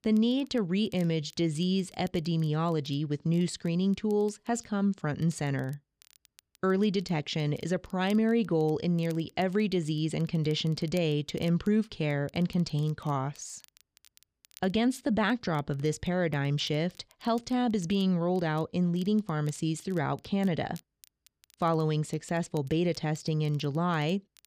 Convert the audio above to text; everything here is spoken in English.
the need to re disease epidemiology with new screening tools has come front and center. Early detection is a primary goal in nearly every disease and condition today to improve care and contain costs. Against the backdrop of this paradigm shift, HealthTab is being rolled out in leading pharmacies throughout Canada. Following successful beta testing in July,